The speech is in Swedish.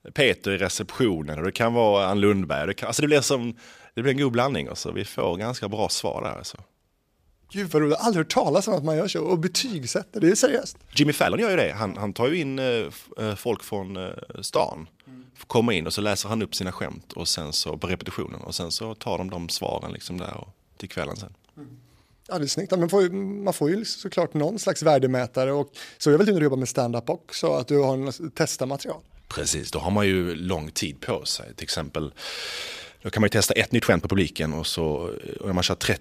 Peter i receptionen, det kan vara Ann Lundberg. Det, kan, alltså det, blir, som, det blir en god blandning och så får ganska bra svar där. Alltså. Gud vad roligt, jag har aldrig hört talas om att man gör så och betygsätter, det är seriöst. Jimmy Fallon gör ju det, han, han tar ju in folk från stan, mm. kommer in och så läser han upp sina skämt på repetitionen och sen så tar de de svaren liksom där och, till kvällen sen. Mm. Alldeles snyggt, men man, får ju, man får ju såklart någon slags värdemätare och så gör väl du när du jobbar med stand-up också, att du testar material? Precis, då har man ju lång tid på sig, till exempel. Då kan man ju testa ett nytt skämt på publiken och så, när man kör